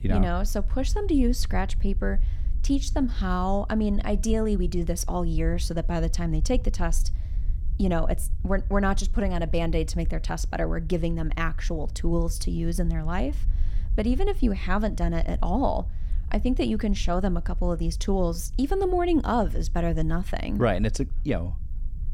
You know. you know, so push them to use scratch paper teach them how i mean ideally we do this all year so that by the time they take the test you know it's we're, we're not just putting on a band-aid to make their test better we're giving them actual tools to use in their life but even if you haven't done it at all i think that you can show them a couple of these tools even the morning of is better than nothing right and it's a you know